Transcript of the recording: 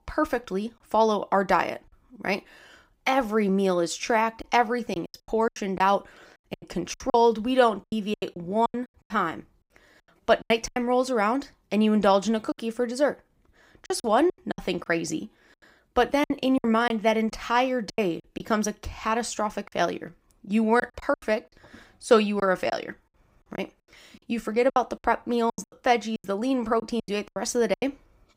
perfectly follow our diet, right? Every meal is tracked, everything is portioned out and controlled. We don't deviate one time. But nighttime rolls around and you indulge in a cookie for dessert. Just one, nothing crazy. But then in your mind, that entire day becomes a catastrophic failure. You weren't perfect, so you were a failure, right? You forget about the prep meals, the veggies, the lean proteins you ate the rest of the day,